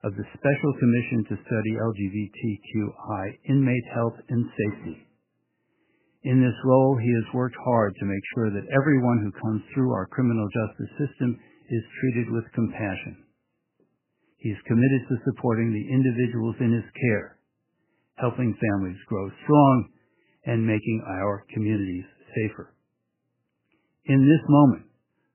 Of the Special Commission to Study LGBTQI Inmate Health and Safety. In this role, he has worked hard to make sure that everyone who comes through our criminal justice system is treated with compassion. He's committed to supporting the individuals in his care, helping families grow strong, and making our communities safer. In this moment,